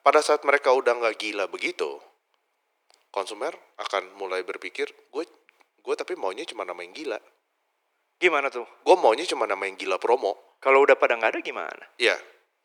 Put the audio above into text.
pada saat mereka udah nggak gila begitu konsumer akan mulai berpikir gue gue tapi maunya cuma namanya yang gila. Gimana tuh? Gue maunya cuma nama yang gila promo. Kalau udah pada nggak ada gimana? Iya,